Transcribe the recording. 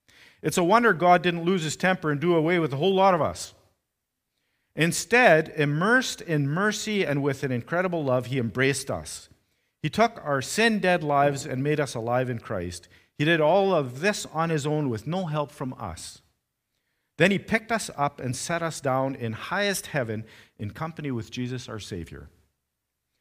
it's a wonder god didn't lose his temper and do away with a whole lot of us. instead, immersed in mercy and with an incredible love, he embraced us. he took our sin dead lives and made us alive in christ. he did all of this on his own with no help from us. Then he picked us up and set us down in highest heaven in company with Jesus, our Savior.